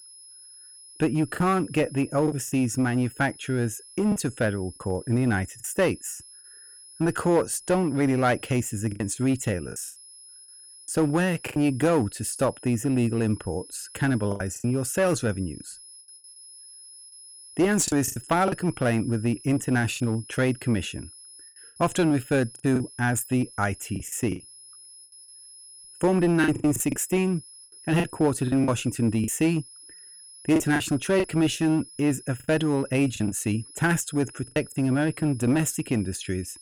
But you can't get the overseas manufacturers into federal court in the United States. And the courts don't really like cases against retailers. So, where can you go to stop these illegal imports cannibalizing your sales revenues? The answer is to file a complaint with the International Trade Commission, often referred to as the ITC. Formed in 1916 and headquartered in Washington D.C., the International Trade Commission is a federal agency tasked with protecting American domestic industries